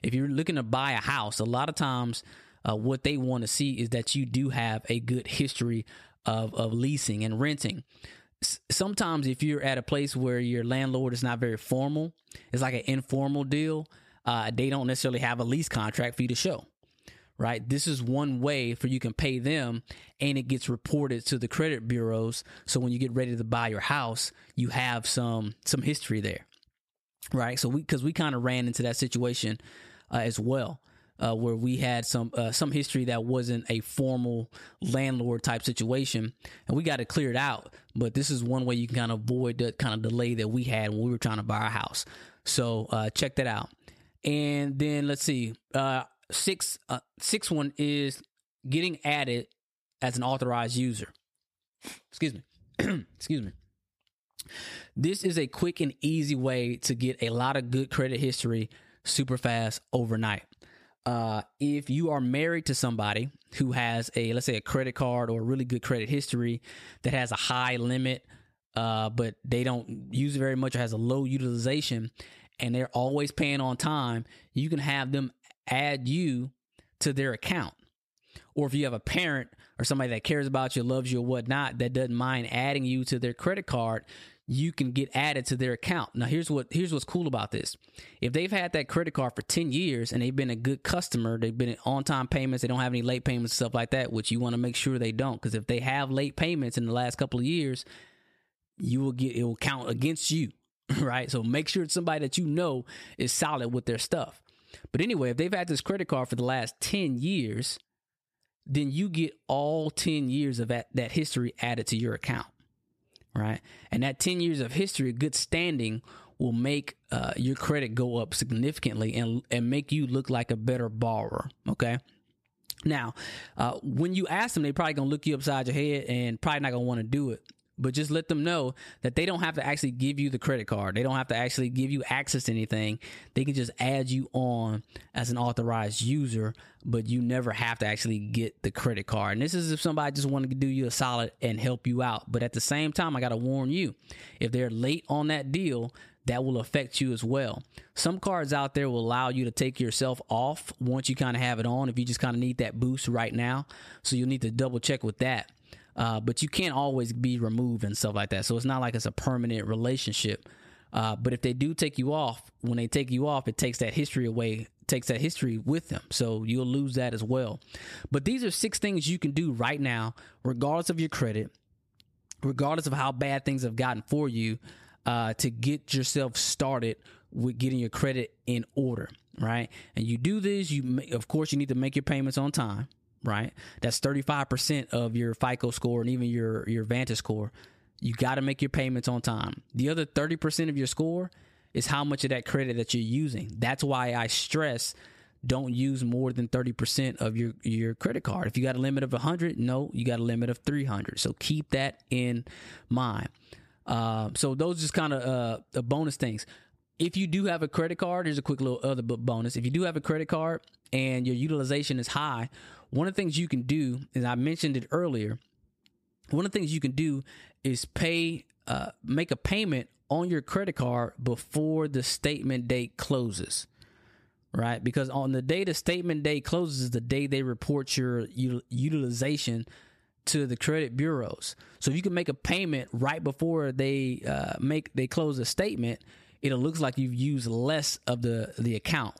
if you're looking to buy a house a lot of times uh, what they want to see is that you do have a good history of, of leasing and renting S- sometimes if you're at a place where your landlord is not very formal it's like an informal deal uh, they don't necessarily have a lease contract for you to show right this is one way for you can pay them and it gets reported to the credit bureaus so when you get ready to buy your house you have some some history there right so we because we kind of ran into that situation uh, as well uh, where we had some uh, some history that wasn't a formal landlord type situation and we got it cleared out but this is one way you can kind of avoid that kind of delay that we had when we were trying to buy a house so uh, check that out and then let's see uh, six uh, six one is getting added as an authorized user. Excuse me. Excuse me. This is a quick and easy way to get a lot of good credit history super fast overnight. Uh if you are married to somebody who has a, let's say, a credit card or a really good credit history that has a high limit, uh, but they don't use it very much or has a low utilization, and they're always paying on time, you can have them add you to their account. Or if you have a parent or somebody that cares about you, loves you, or whatnot, that doesn't mind adding you to their credit card, you can get added to their account. Now, here's what, here's what's cool about this. If they've had that credit card for 10 years and they've been a good customer, they've been on time payments, they don't have any late payments, stuff like that, which you want to make sure they don't. Cause if they have late payments in the last couple of years, you will get, it will count against you, right? So make sure it's somebody that you know is solid with their stuff. But anyway, if they've had this credit card for the last 10 years, then you get all 10 years of that, that history added to your account. Right. And that 10 years of history, a good standing will make uh, your credit go up significantly and, and make you look like a better borrower. OK, now, uh, when you ask them, they probably going to look you upside your head and probably not going to want to do it. But just let them know that they don't have to actually give you the credit card. They don't have to actually give you access to anything. They can just add you on as an authorized user. But you never have to actually get the credit card. And this is if somebody just wanted to do you a solid and help you out. But at the same time, I got to warn you if they're late on that deal, that will affect you as well. Some cards out there will allow you to take yourself off once you kind of have it on if you just kind of need that boost right now. So you'll need to double check with that. Uh, but you can't always be removed and stuff like that. So it's not like it's a permanent relationship. Uh, but if they do take you off, when they take you off, it takes that history away. Takes that history with them, so you'll lose that as well. But these are six things you can do right now, regardless of your credit, regardless of how bad things have gotten for you, uh, to get yourself started with getting your credit in order. Right, and you do this. You may, of course you need to make your payments on time. Right, that's thirty five percent of your FICO score and even your your Vantage score. You got to make your payments on time. The other thirty percent of your score is how much of that credit that you're using that's why i stress don't use more than 30% of your, your credit card if you got a limit of 100 no you got a limit of 300 so keep that in mind uh, so those are just kind of uh, bonus things if you do have a credit card there's a quick little other bonus if you do have a credit card and your utilization is high one of the things you can do is i mentioned it earlier one of the things you can do is pay uh, make a payment on your credit card before the statement date closes right because on the day the statement date closes the day they report your utilization to the credit bureaus so if you can make a payment right before they uh, make they close a the statement it looks like you've used less of the the account